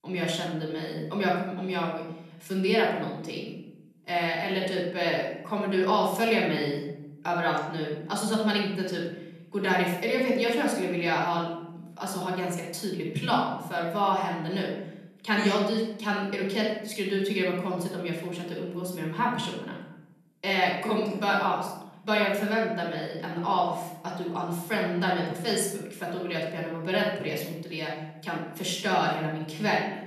om jag kände mig, om jag, om jag funderar på någonting. Eh, eller typ eh, kommer du avfölja mig överallt nu? Alltså så att man inte typ går därifrån, jag vet jag tror jag skulle vilja ha Alltså ha ganska tydlig plan för vad händer nu? Kan mm. jag kan Skulle du tycka det var konstigt om jag fortsatte umgås med de här personerna? Eh, kom, ja. bör, ah, börja förvänta mig av att du unfrendar mig på Facebook För att då vill jag typ gärna vara beredd på det så det inte det kan förstöra hela min kväll